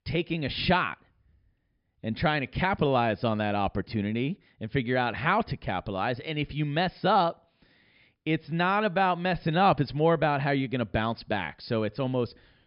taking a shot, and trying to capitalize on that opportunity and figure out how to capitalize. And if you mess up, it's not about messing up; it's more about how you're going to bounce back. So it's almost